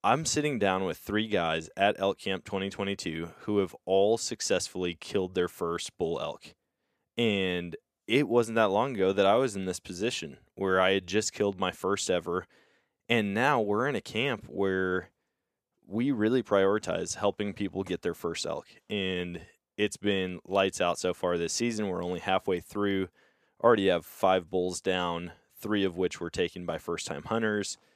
I'm sitting down with three guys at Elk Camp 2022 who have all successfully killed their first bull elk. And it wasn't that long ago that I was in this position where I had just killed my first ever. And now we're in a camp where we really prioritize helping people get their first elk and it's been lights out so far this season we're only halfway through already have five bulls down three of which were taken by first time hunters